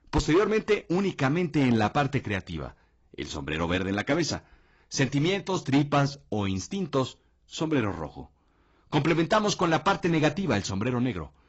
Posteriormente únicamente en la parte creativa, el sombrero verde en la cabeza, sentimientos, tripas o instintos, sombrero rojo. Complementamos con la parte negativa el sombrero negro